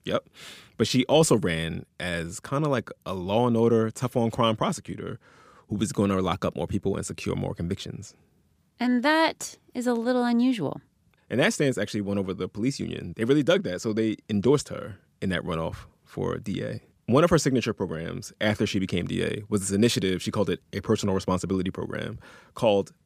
Yep. But she also ran as kind of like a law and order, tough-on-crime prosecutor. Who was going to lock up more people and secure more convictions? And that is a little unusual. And that stance actually won over the police union. They really dug that, so they endorsed her in that runoff for DA. One of her signature programs after she became DA was this initiative. She called it a personal responsibility program called